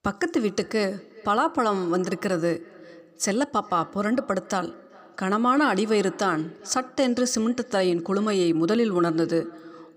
பக்கத்து வீட்டுக்கு பலாப்பழம் வந்திருக்கிறது செல்லப்பாப்பா புரண்டு படுத்தால் கனமான அடி சட்டென்று சிமெண்ட் தலையின் குழுமையை முதலில் உணர்ந்தது